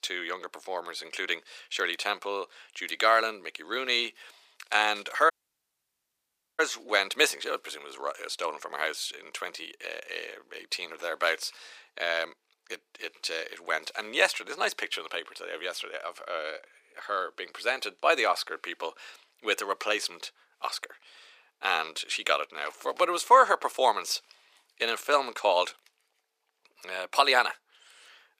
to younger performers, including Shirley Temple, Judy Garland, Mickey Rooney and hers went missing she would presume it was presumed stolen from her house in 2018 or thereabouts um, it it uh, it went and yesterday there's a nice picture in the paper today of yesterday of uh, her being presented by the oscar people with a replacement oscar and she got it now for, but it was for her performance in a film called uh, pollyanna uh,